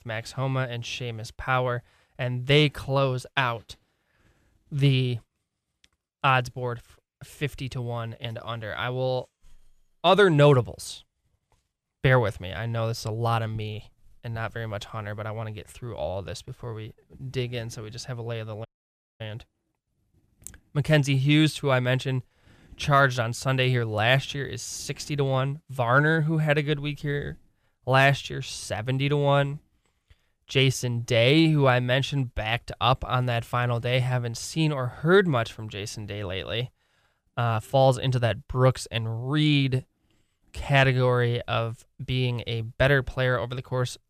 Max Homa and Seamus Power, and they close out the odds board 50 to one and under. I will. Other notables. Bear with me. I know this is a lot of me. And not very much Hunter, but I want to get through all of this before we dig in. So we just have a lay of the land. Mackenzie Hughes, who I mentioned charged on Sunday here last year, is 60 to 1. Varner, who had a good week here last year, 70 to 1. Jason Day, who I mentioned backed up on that final day, haven't seen or heard much from Jason Day lately, uh, falls into that Brooks and Reed. Category of being a better player over the course